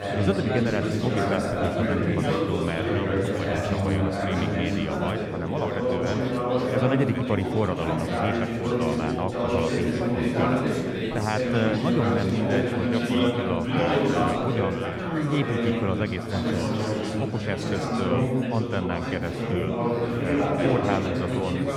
Ugye az ötödik generációs mobiltávközlés az nem csak azért jó, mert, mert sokkal gyorsabban jön a streaming média, majd, hanem alapvetően. Ez a negyedik ipari forradalomnak, a gépek forradalmának az alapépítő köve. Tehát nagyon nem mindegy, hogy gyakorlatilag e, hogyan építjük fel az egész rendszert okos eszköztől, antennán keresztül, e, kórhálózaton